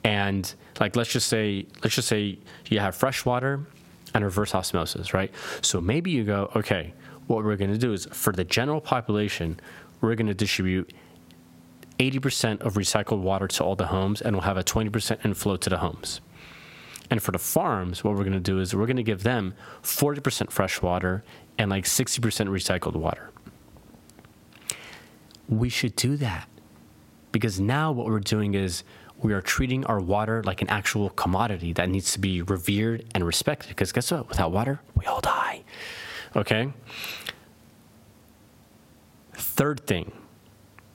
and like let's just say let's just say. You have fresh water and reverse osmosis, right? So maybe you go, okay, what we're gonna do is for the general population, we're gonna distribute 80% of recycled water to all the homes and we'll have a 20% inflow to the homes. And for the farms, what we're gonna do is we're gonna give them 40% fresh water and like 60% recycled water. We should do that because now what we're doing is. We are treating our water like an actual commodity that needs to be revered and respected. Because guess what? Without water, we all die. Okay. Third thing